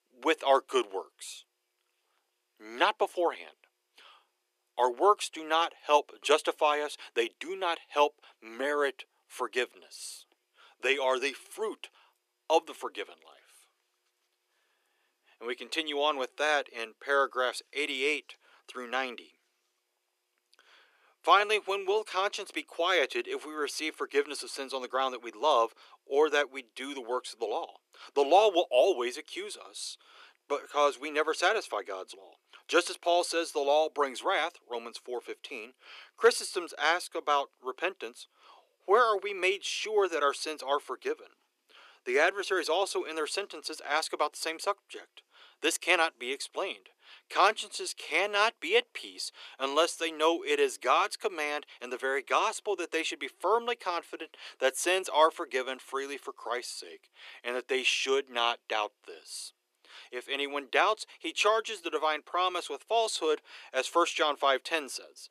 with our good works. Not beforehand. Our works do not help justify us. They do not help merit forgiveness. They are the fruit of the forgiven life. And we continue on with that in paragraphs 88 through 90. Finally, when will conscience be quieted if we receive forgiveness of sins on the ground that we love or that we do the works of the law? The law will always accuse us because we never satisfy God's law. Just as Paul says, the law brings wrath (Romans 4:15). Christians ask about repentance. Where are we made sure that our sins are forgiven? The adversaries also, in their sentences, ask about the same subject. This cannot be explained. Consciences cannot be at peace unless they know it is God's command and the very gospel that they should be firmly confident that sins are forgiven freely for Christ's sake, and that they should not doubt this. If anyone doubts, he charges the divine promise with falsehood, as First John 5:10 says.